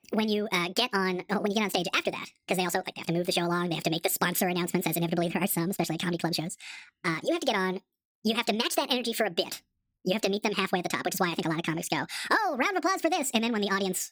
when you uh, get on oh, when you get on stage after that, because they also like they have to move the show along. They have to make the sponsor announcements. As inevitably there are some, especially at comedy club shows. Uh, you have to get on you have to match that energy for a bit you have to meet them halfway at the top which is why i think a lot of comics go oh round of applause for this and then when the audience